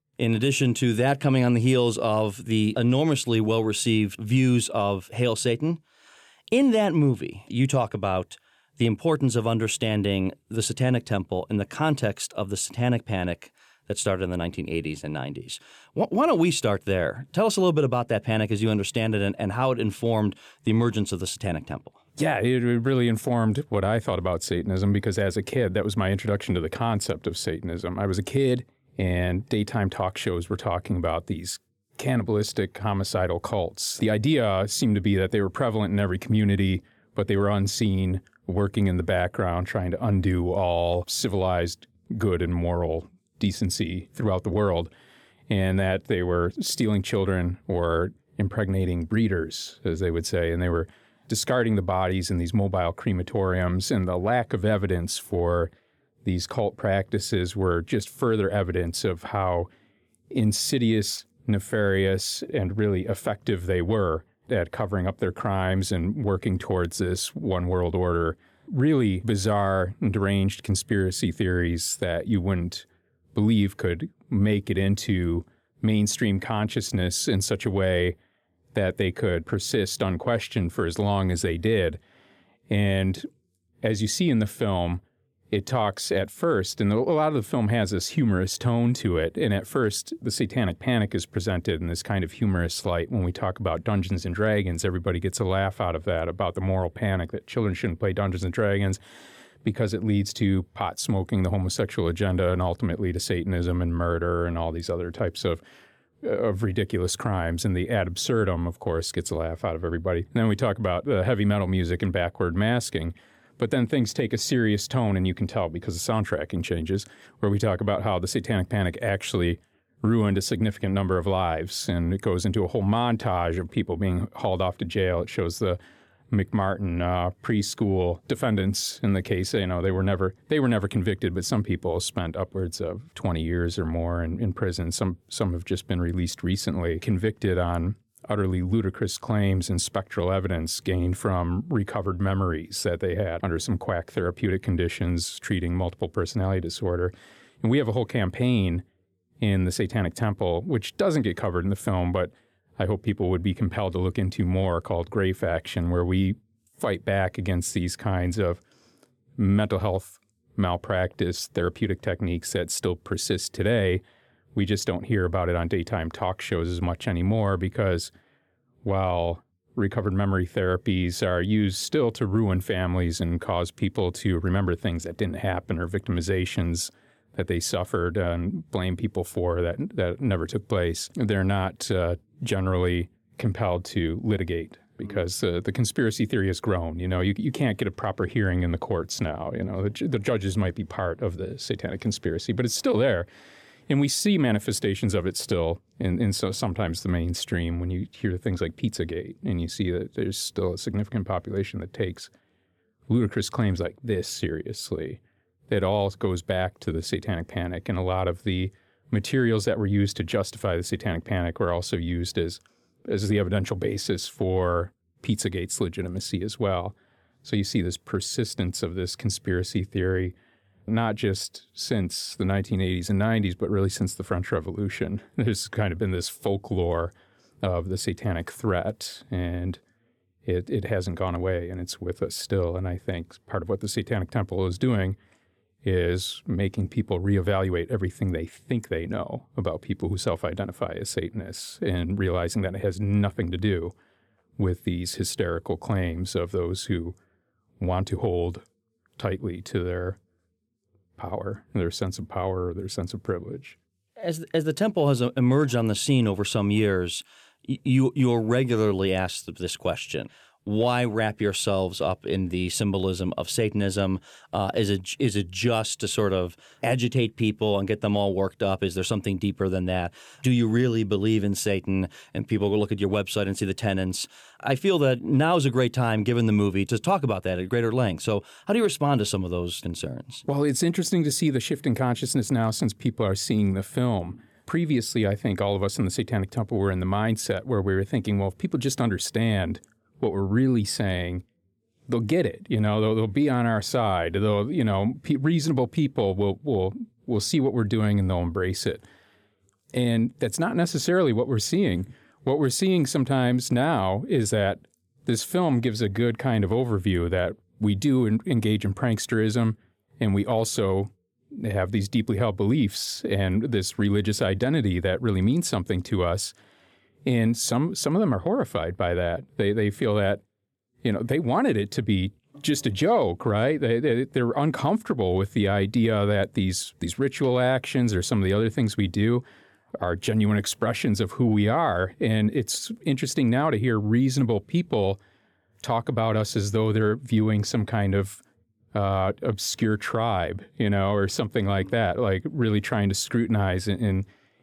in addition to that coming on the heels of the enormously well received views of hail satan in that movie you talk about the importance of understanding the Satanic Temple in the context of the Satanic panic that started in the 1980s and 90s. Why don't we start there? Tell us a little bit about that panic as you understand it and, and how it informed the emergence of the Satanic Temple. Yeah, it really informed what I thought about Satanism because as a kid, that was my introduction to the concept of Satanism. I was a kid, and daytime talk shows were talking about these cannibalistic, homicidal cults. The idea seemed to be that they were prevalent in every community, but they were unseen working in the background trying to undo all civilized good and moral decency throughout the world and that they were stealing children or impregnating breeders as they would say and they were discarding the bodies in these mobile crematoriums and the lack of evidence for these cult practices were just further evidence of how insidious nefarious and really effective they were at covering up their crimes and working towards this one world order. Really bizarre and deranged conspiracy theories that you wouldn't believe could make it into mainstream consciousness in such a way that they could persist unquestioned for as long as they did. And as you see in the film, it talks at first and a lot of the film has this humorous tone to it and at first the satanic panic is presented in this kind of humorous light when we talk about dungeons and dragons everybody gets a laugh out of that about the moral panic that children shouldn't play dungeons and dragons because it leads to pot smoking the homosexual agenda and ultimately to satanism and murder and all these other types of of ridiculous crimes and the ad absurdum of course gets a laugh out of everybody and then we talk about uh, heavy metal music and backward masking but then things take a serious tone, and you can tell because the soundtracking changes. Where we talk about how the Satanic Panic actually ruined a significant number of lives, and it goes into a whole montage of people being hauled off to jail. It shows the McMartin uh, preschool defendants in the case. You know, they were never they were never convicted, but some people spent upwards of twenty years or more in, in prison. Some some have just been released recently, convicted on utterly ludicrous claims and spectral evidence gained from recovered memories that they had under some quack therapeutic conditions treating multiple personality disorder and we have a whole campaign in the satanic temple which doesn't get covered in the film but i hope people would be compelled to look into more called gray faction where we fight back against these kinds of mental health malpractice therapeutic techniques that still persist today we just don't hear about it on daytime talk shows as much anymore because while recovered memory therapies are used still to ruin families and cause people to remember things that didn't happen or victimizations that they suffered and blame people for that that never took place they're not uh, generally compelled to litigate because uh, the conspiracy theory has grown you know you, you can't get a proper hearing in the courts now you know the, the judges might be part of the satanic conspiracy but it's still there and we see manifestations of it still in, in so sometimes the mainstream when you hear things like Pizzagate and you see that there's still a significant population that takes ludicrous claims like this seriously. that all goes back to the satanic panic, and a lot of the materials that were used to justify the satanic panic were also used as as the evidential basis for Pizzagate's legitimacy as well. So you see this persistence of this conspiracy theory. Not just since the 1980s and 90s, but really since the French Revolution. There's kind of been this folklore of the satanic threat, and it, it hasn't gone away and it's with us still. And I think part of what the Satanic Temple is doing is making people reevaluate everything they think they know about people who self identify as Satanists and realizing that it has nothing to do with these hysterical claims of those who want to hold tightly to their. Power, their sense of power, or their sense of privilege. As as the temple has emerged on the scene over some years, you, you are regularly asked this question why wrap yourselves up in the symbolism of satanism uh, is, it, is it just to sort of agitate people and get them all worked up is there something deeper than that do you really believe in satan and people go look at your website and see the tenants i feel that now is a great time given the movie to talk about that at greater length so how do you respond to some of those concerns well it's interesting to see the shift in consciousness now since people are seeing the film previously i think all of us in the satanic temple were in the mindset where we were thinking well if people just understand what we're really saying, they'll get it. You know, they'll, they'll be on our side. they you know, reasonable people will will will see what we're doing and they'll embrace it. And that's not necessarily what we're seeing. What we're seeing sometimes now is that this film gives a good kind of overview that we do engage in pranksterism, and we also have these deeply held beliefs and this religious identity that really means something to us and some some of them are horrified by that they they feel that you know they wanted it to be just a joke right they, they they're uncomfortable with the idea that these these ritual actions or some of the other things we do are genuine expressions of who we are and it's interesting now to hear reasonable people talk about us as though they're viewing some kind of uh obscure tribe you know or something like that like really trying to scrutinize and, and